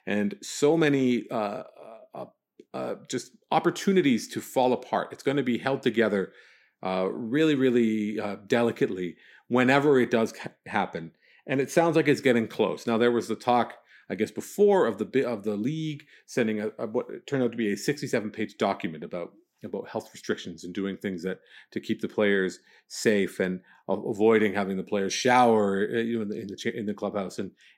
and so many uh, uh, uh, just opportunities to fall apart it's going to be held together uh, really really uh, delicately whenever it does happen and it sounds like it's getting close now there was the talk I guess before of the of the league sending a, a, what turned out to be a 67-page document about about health restrictions and doing things that to keep the players safe and uh, avoiding having the players shower, uh, you know, in the, in, the cha- in the clubhouse and